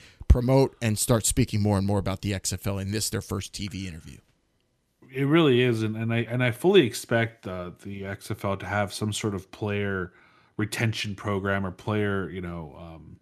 promote and start speaking more and more about the xfl in this their first tv interview it really is and, and i and i fully expect uh, the xfl to have some sort of player retention program or player you know um,